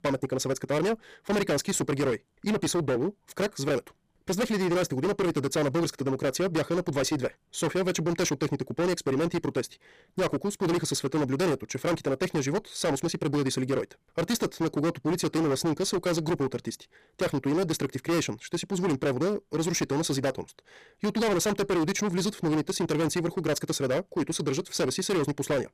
паметника на съветската армия, в американски супергерой и написа отдолу в крак с времето. През 2011 година първите деца на българската демокрация бяха на по 22. София вече бумтеше от техните купони, експерименти и протести. Няколко споделиха със света наблюдението, че в рамките на техния живот само сме си пребоядисали героите. Артистът, на когото полицията имала снимка, се оказа група от артисти. Тяхното име е Destructive Creation. Ще си позволим превода Разрушителна съзидателност. И от тогава насам те периодично влизат в новините с интервенции върху градската среда, които съдържат в себе си сериозни послания